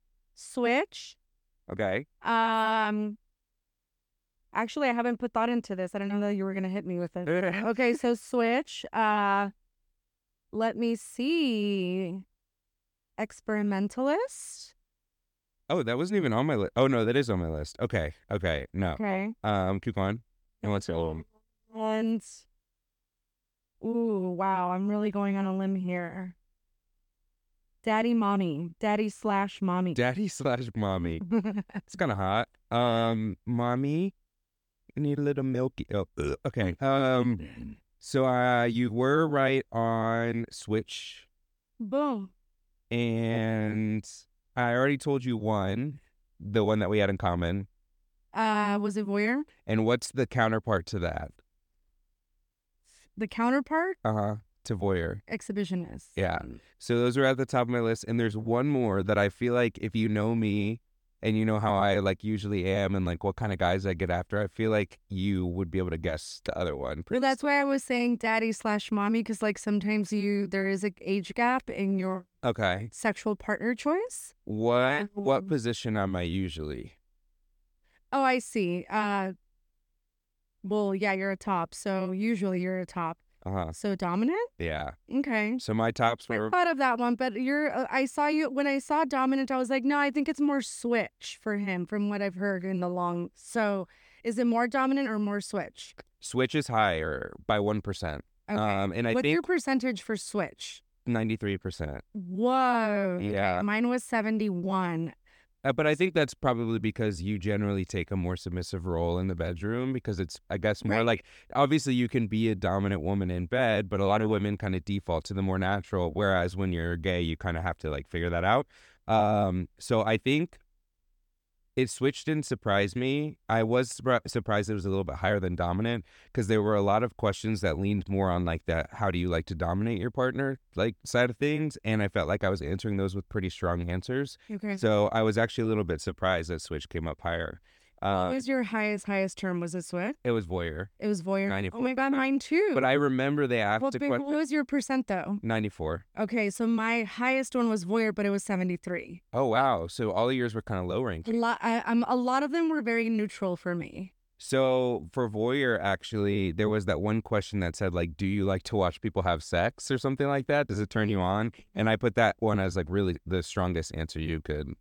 Switch. Okay. Um. Actually, I haven't put thought into this. I don't know that you were going to hit me with it. okay. So switch. Uh. Let me see. Experimentalist. Oh, that wasn't even on my list. Oh no, that is on my list. Okay. Okay. No. Okay. Um. Coupon. And let's go. And. Ooh, wow! I'm really going on a limb here daddy mommy daddy slash mommy daddy slash mommy it's kind of hot um mommy i need a little milky oh, okay um so uh you were right on switch boom and okay. i already told you one the one that we had in common uh was it where and what's the counterpart to that the counterpart uh-huh to voyeur, exhibitionist. Yeah, so those are at the top of my list, and there's one more that I feel like if you know me, and you know how I like usually am, and like what kind of guys I get after, I feel like you would be able to guess the other one. Well, that's still. why I was saying daddy slash mommy, because like sometimes you there is an age gap in your okay sexual partner choice. What um, what position am I usually? Oh, I see. Uh, well, yeah, you're a top, so usually you're a top. Uh huh. So dominant. Yeah. Okay. So my tops were I thought of that one, but you're. I saw you when I saw dominant. I was like, no, I think it's more switch for him, from what I've heard in the long. So, is it more dominant or more switch? Switch is higher by one okay. percent. Um, and I what's think what's your percentage for switch? Ninety three percent. Whoa. Yeah. Okay. Mine was seventy one. Uh, but I think that's probably because you generally take a more submissive role in the bedroom because it's, I guess, more right. like obviously you can be a dominant woman in bed, but a lot of women kind of default to the more natural. Whereas when you're gay, you kind of have to like figure that out. Um, so I think. It switched and surprised me. I was su- surprised it was a little bit higher than dominant because there were a lot of questions that leaned more on like that. How do you like to dominate your partner like side of things? And I felt like I was answering those with pretty strong answers. Okay. So I was actually a little bit surprised that switch came up higher. Uh, what was your highest, highest term? Was it what? It was Voyeur. It was Voyeur. 94. Oh my god, mine too. But I remember they actually. Well, what was your percent though? 94. Okay, so my highest one was Voyeur, but it was 73. Oh wow. So all the years were kind of low ranking. A lot, I, I'm, a lot of them were very neutral for me. So for Voyeur, actually, there was that one question that said, like, do you like to watch people have sex or something like that? Does it turn you on? And I put that one as like really the strongest answer you could.